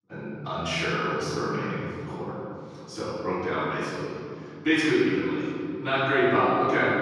and unsure was the remaining quarter. So broke down basically, basically evenly. Not great, Bob. Okay,